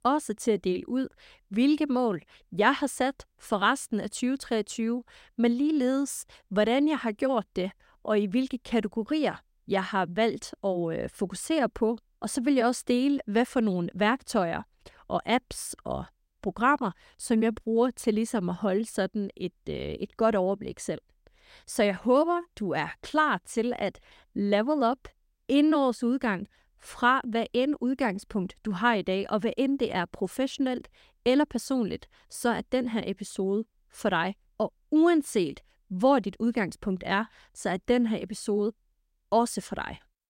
også til at dele ud, hvilke mål jeg har sat for resten af 2023, men ligeledes hvordan jeg har gjort det, og i hvilke kategorier jeg har valgt at fokusere på, og så vil jeg også dele hvad for nogle værktøjer og apps og programmer, som jeg bruger til ligesom at holde sådan et, et godt overblik selv. Så jeg håber, du er klar til at level up inden års udgang fra hvad end udgangspunkt, du har i dag, og hvad end det er professionelt eller personligt, så er den her episode for dig. Og uanset hvor dit udgangspunkt er, så er den her episode også for dig.